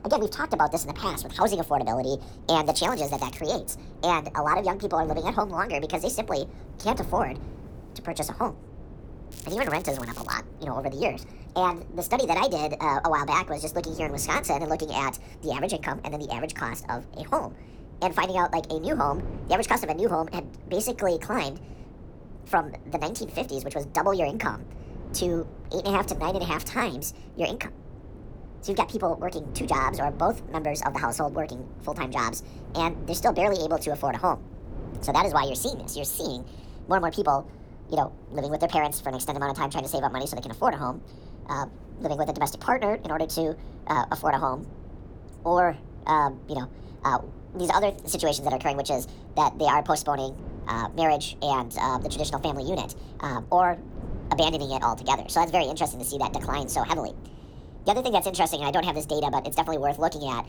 again, we've talked about this in the past with housing affordability and the challenges that that creates. And a lot of young people are living at home longer because they simply. Can't afford to purchase a home, and even rent has went up a lot, you know, over the years. And the study that I did uh, a while back was just looking here in Wisconsin and looking at the average income and then the average cost of a home, and finding out like a new home, the average cost of a new home had basically climbed from the nineteen fifties, which was double your income, to. Eight and a half to nine and a half times your income. So, you've got people working two jobs or both members of the household working full time jobs, and they're still barely able to afford a home. So, that is why you're seeing this. You're seeing more and more people, you know, living with their parents for an extended amount of time, trying to save up money so they can afford a home, uh, living with a domestic partner in order to uh, afford a home. Or, uh, you know, uh, these other th- situations that are occurring, which is that they are postponing uh, marriage and uh, the traditional family unit uh, or abandoning it altogether. So that's very interesting to see that decline so heavily. The other thing that's interesting, and I don't have this data, but it's definitely worth looking at,